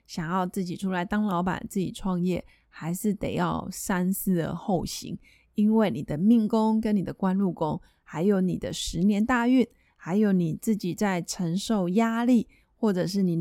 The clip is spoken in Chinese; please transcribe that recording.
想要自己出来当老板、自己创业，还是得要三思而后行，因为你的命宫、跟你的官禄宫，还有你的十年大运，还有你自己在承受压力。或者是你